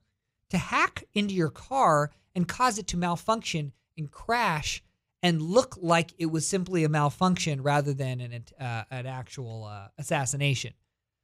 To hack into your car and cause it to malfunction and crash, and look like it was simply a malfunction rather than an, uh, an actual uh,